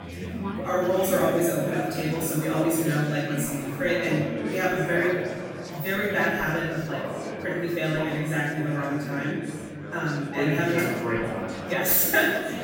our rolls are always open at the table so we always know like when someone crit and we have a very very bad habit of like critically failing at exactly the wrong time um, and or the exact having to right time, yes,